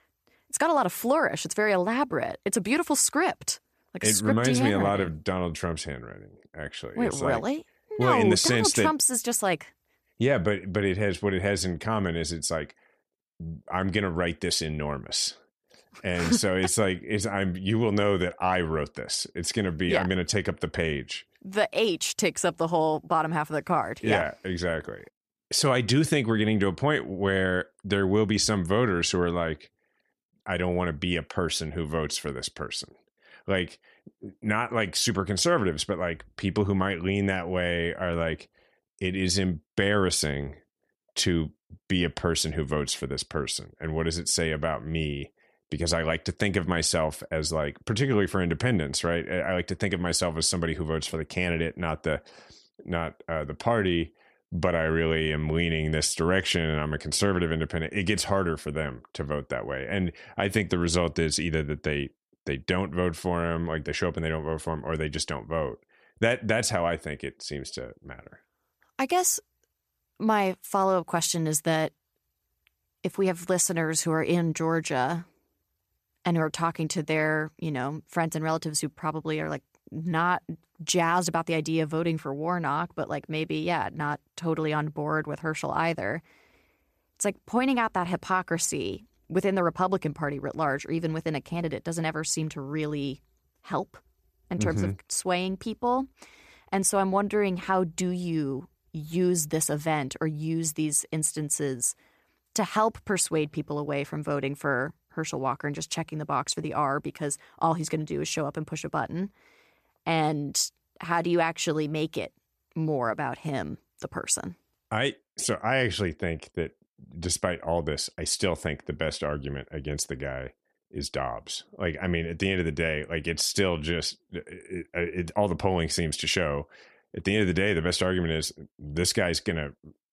it's got a lot of flourish it's very elaborate it's a beautiful script like a it script reminds hand me a lot of Donald Trump's handwriting actually wait, it's really like, no, well in the Donald sense trump's that, is just like yeah but but it has what it has in common is it's like I'm going to write this enormous. And so it's like it's, I'm you will know that I wrote this. It's going to be yeah. I'm going to take up the page. The H takes up the whole bottom half of the card. Yeah, yeah, exactly. So I do think we're getting to a point where there will be some voters who are like I don't want to be a person who votes for this person. Like not like super conservatives, but like people who might lean that way are like it is embarrassing to be a person who votes for this person and what does it say about me because i like to think of myself as like particularly for independence right i like to think of myself as somebody who votes for the candidate not the not uh, the party but i really am leaning this direction and i'm a conservative independent it gets harder for them to vote that way and i think the result is either that they they don't vote for him like they show up and they don't vote for him or they just don't vote that that's how i think it seems to matter i guess my follow-up question is that if we have listeners who are in Georgia and who are talking to their, you know, friends and relatives who probably are like not jazzed about the idea of voting for Warnock but like maybe yeah, not totally on board with Herschel either. It's like pointing out that hypocrisy within the Republican party writ large or even within a candidate doesn't ever seem to really help in terms mm-hmm. of swaying people. And so I'm wondering, how do you Use this event or use these instances to help persuade people away from voting for Herschel Walker and just checking the box for the R because all he's going to do is show up and push a button. And how do you actually make it more about him, the person? I so I actually think that despite all this, I still think the best argument against the guy is Dobbs. Like I mean, at the end of the day, like it's still just it, it, it, all the polling seems to show. At the end of the day, the best argument is this guy's going to